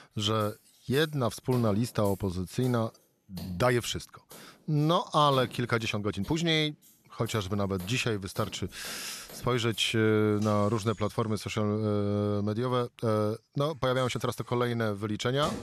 że jedna wspólna lista opozycyjna daje wszystko. No ale kilkadziesiąt godzin później. Chociażby nawet dzisiaj wystarczy spojrzeć na różne platformy social mediowe, no, pojawiają się coraz te kolejne wyliczenia,